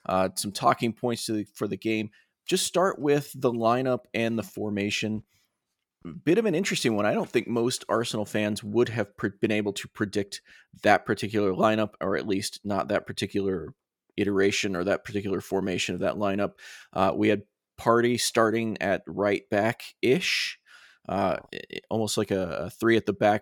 uh, some talking points to the, for the game. Just start with the lineup and the formation. Bit of an interesting one. I don't think most Arsenal fans would have pre- been able to predict that particular lineup, or at least not that particular. Iteration or that particular formation of that lineup. Uh, we had party starting at right back ish, uh, almost like a, a three at the